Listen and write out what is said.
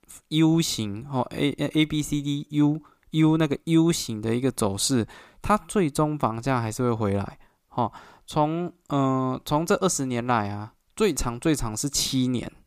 U 型哦 A,，A A B C D U U 那个 U 型的一个走势，它最终房价还是会回来。哈、哦，从嗯、呃、从这二十年来啊，最长最长是七年